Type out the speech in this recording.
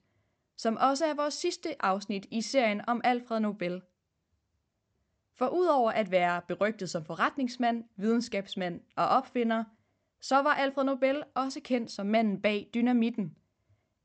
som også er vores sidste afsnit i serien om Alfred Nobel. For udover at være berømt som forretningsmand, videnskabsmand og opfinder, så var Alfred Nobel også kendt som Manden bag dynamitten.